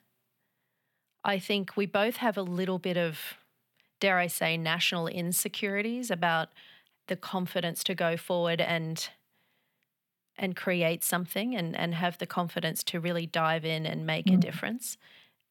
I think we both have a little bit of, dare I say, national insecurities about the confidence to go forward and. And create something and and have the confidence to really dive in and make mm. a difference.